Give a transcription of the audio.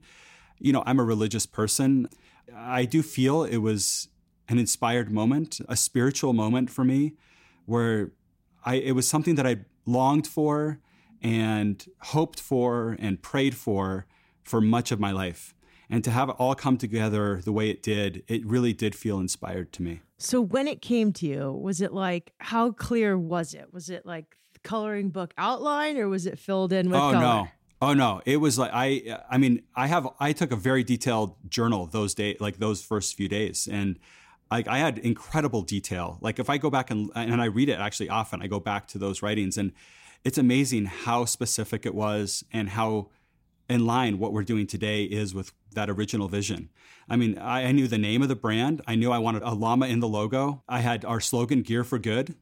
you know i'm a religious person i do feel it was an inspired moment a spiritual moment for me where I, it was something that i longed for and hoped for and prayed for for much of my life and to have it all come together the way it did it really did feel inspired to me so when it came to you was it like how clear was it was it like coloring book outline or was it filled in with oh, color oh no oh no it was like i i mean i have i took a very detailed journal those days like those first few days and like i had incredible detail like if i go back and and i read it actually often i go back to those writings and it's amazing how specific it was and how in line, what we're doing today is with that original vision. I mean, I, I knew the name of the brand. I knew I wanted a llama in the logo. I had our slogan "Gear for Good"